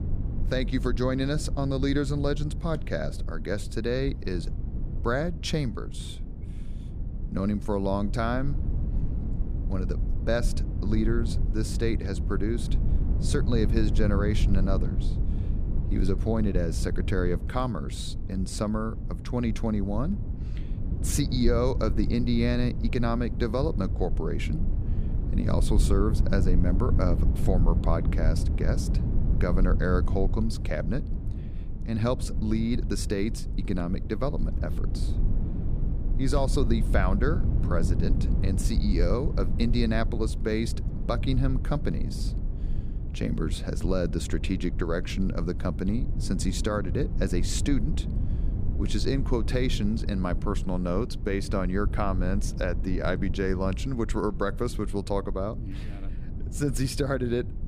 Thank you for joining us on the Leaders and Legends Podcast. Our guest today is Brad Chambers. Known him for a long time. One of the best leaders this state has produced, certainly of his generation and others. He was appointed as Secretary of Commerce in summer of 2021, CEO of the Indiana Economic Development Corporation. And he also serves as a member of former podcast guest, Governor Eric Holcomb's cabinet, and helps lead the state's economic development efforts. He's also the founder, president, and CEO of Indianapolis based Buckingham Companies. Chambers has led the strategic direction of the company since he started it as a student. Which is in quotations in my personal notes based on your comments at the IBJ luncheon, which were breakfast, which we'll talk about you got it. since he started it